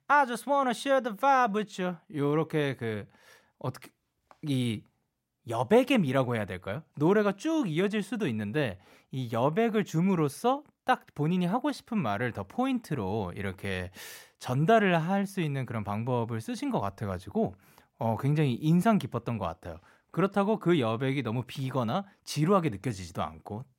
I just wanna share the vibe with you 요렇게그 어떻게 이 여백의 미라고 해야 될까요? 노래가 쭉 이어질 수도 있는데 이 여백을 줌으로써 딱 본인이 하고 싶은 말을 더 포인트로 이렇게 전달을 할수 있는 그런 방법을 쓰신 것 같아 가지고 어, 굉장히 인상 깊었던 것 같아요.그렇다고 그 여백이 너무 비거나 지루하게 느껴지지도 않고